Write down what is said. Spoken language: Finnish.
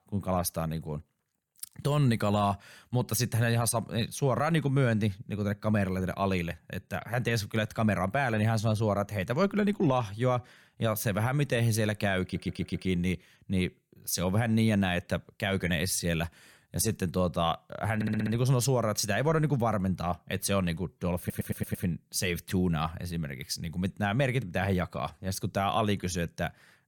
kuin kalastaa niin kuin tonnikalaa, mutta sitten hän on ihan suoraan niin kuin myönti niin kuin tälle kameralle tälle alille, että, hän tiesi kyllä, että kamera on päällä, niin hän sanoi suoraan, että heitä voi kyllä niin kuin lahjoa, ja se vähän miten he siellä käykin, niin, niin se on vähän niin ja että käykö ne edes siellä. Ja sitten tuota, hän niin sanoi suoraan, että sitä ei voida niin varmentaa, että se on niin Dolphin Safe Tuna esimerkiksi. Niin kuin nämä merkit pitää hän jakaa. Ja sitten kun tämä Ali kysyi, että